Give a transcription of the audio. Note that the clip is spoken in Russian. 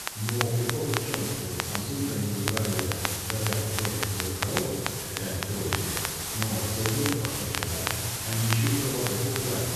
Но прикол-то в чем, что вот Samsung, они убрали зарядку тоже из своих коробок, хотя они троллили Apple. Но xiaomi то пошла еще дальше. Они еще и проводок убрали,